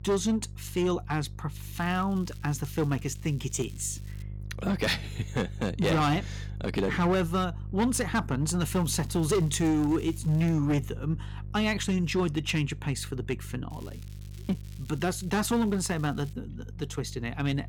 Doesn't feel as profound as the filmmakers think it is. Okay. yeah. Right. Okay. However, once it happens and the film settles into its new rhythm, I actually enjoyed the change of pace for the big finale. but that's that's all I'm going to say about the, the the twist in it. I mean,